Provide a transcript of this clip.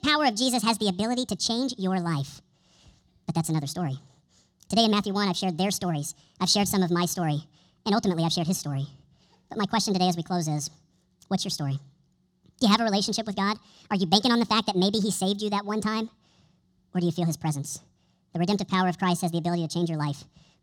power of Jesus has the ability to change your life. But that's another story. Today in Matthew 1, I've shared their stories. I've shared some of my story. And ultimately, I've shared his story. But my question today as we close is what's your story? Do you have a relationship with God? Are you banking on the fact that maybe he saved you that one time? Or do you feel his presence? The redemptive power of Christ has the ability to change your life,